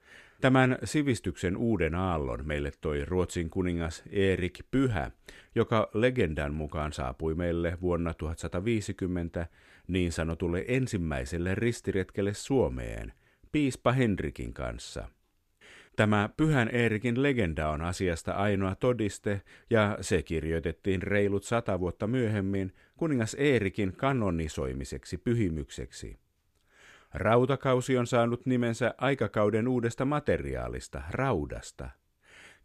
Tämän sivistyksen uuden aallon meille toi Ruotsin kuningas Erik Pyhä, joka legendan mukaan saapui meille vuonna 1150 niin sanotulle ensimmäiselle ristiretkelle Suomeen, piispa Henrikin kanssa. Tämä Pyhän Eerikin legenda on asiasta ainoa todiste, ja se kirjoitettiin reilut sata vuotta myöhemmin kuningas Eerikin kanonisoimiseksi pyhimykseksi. Rautakausi on saanut nimensä aikakauden uudesta materiaalista, raudasta.